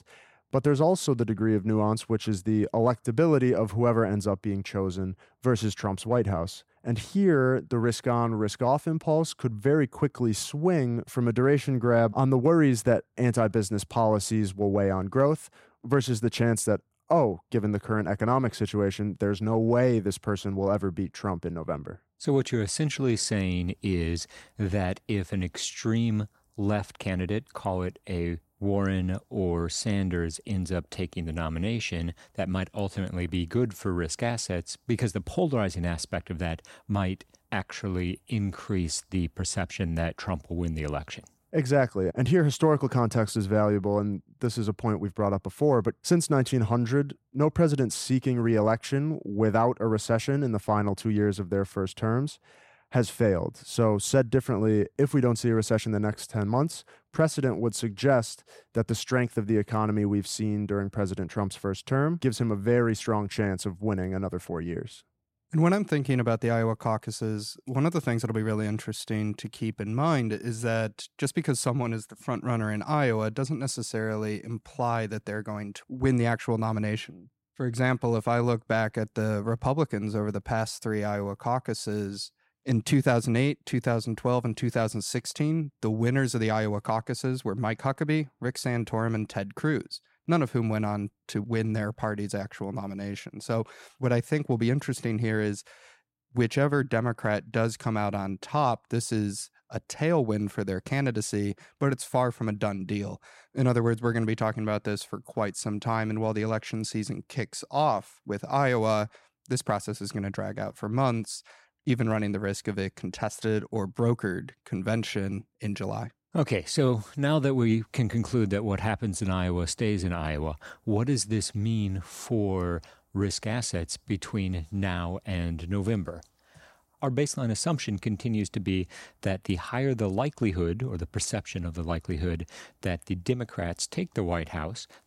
But there's also the degree of nuance, which is the electability of whoever ends up being chosen versus Trump's White House. And here, the risk on, risk off impulse could very quickly swing from a duration grab on the worries that anti business policies will weigh on growth versus the chance that, oh, given the current economic situation, there's no way this person will ever beat Trump in November. So, what you're essentially saying is that if an extreme left candidate, call it a Warren or Sanders ends up taking the nomination. That might ultimately be good for risk assets because the polarizing aspect of that might actually increase the perception that Trump will win the election. Exactly, and here historical context is valuable, and this is a point we've brought up before. But since 1900, no president seeking re-election without a recession in the final two years of their first terms. Has failed. So, said differently, if we don't see a recession in the next 10 months, precedent would suggest that the strength of the economy we've seen during President Trump's first term gives him a very strong chance of winning another four years. And when I'm thinking about the Iowa caucuses, one of the things that'll be really interesting to keep in mind is that just because someone is the front runner in Iowa doesn't necessarily imply that they're going to win the actual nomination. For example, if I look back at the Republicans over the past three Iowa caucuses, in 2008, 2012, and 2016, the winners of the Iowa caucuses were Mike Huckabee, Rick Santorum, and Ted Cruz, none of whom went on to win their party's actual nomination. So, what I think will be interesting here is whichever Democrat does come out on top, this is a tailwind for their candidacy, but it's far from a done deal. In other words, we're going to be talking about this for quite some time. And while the election season kicks off with Iowa, this process is going to drag out for months even running the risk of a contested or brokered convention in july okay so now that we can conclude that what happens in iowa stays in iowa what does this mean for risk assets between now and november our baseline assumption continues to be that the higher the likelihood or the perception of the likelihood that the democrats take the white house